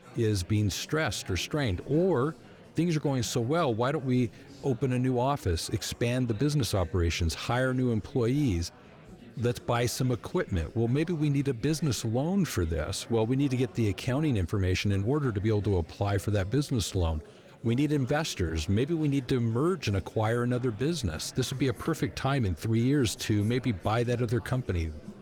is being stressed or strained or Things are going so well. Why don't we open a new office, expand the business operations, hire new employees? Let's buy some equipment. Well, maybe we need a business loan for this. Well, we need to get the accounting information in order to be able to apply for that business loan. We need investors. Maybe we need to merge and acquire another business. This would be a perfect time in three years to maybe buy that other company,